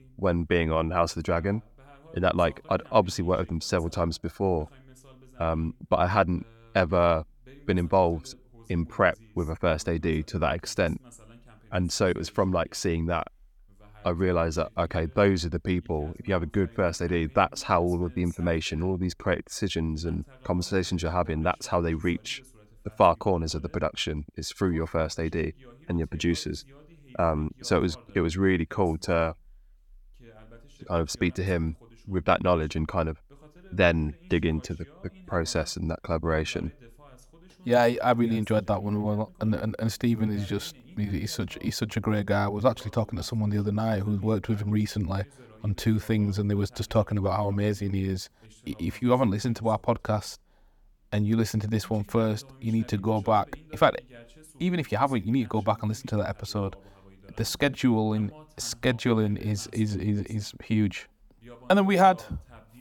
when being on *House of the Dragon* that like, I'd obviously worked with them several times before, um, but I hadn't ever been involved in prep with a first AD to that extent. And so it was from like seeing that, I realized that, okay, those are the people, if you have a good first AD, that's how all of the information, all of these great decisions and conversations you're having, that's how they reach the far corners of the production is through your first AD and your producers. Um, so it was, it was really cool to, to kind of speak to him. With that knowledge, and kind of then dig into the process and that collaboration. Yeah, I really enjoyed that one. And and, and Stephen is just he's such he's such a great guy. I was actually talking to someone the other night who's worked with him recently on two things, and they was just talking about how amazing he is. If you haven't listened to our podcast, and you listen to this one first, you need to go back. In fact, even if you haven't, you need to go back and listen to that episode. The scheduling scheduling is is is, is huge. And then we had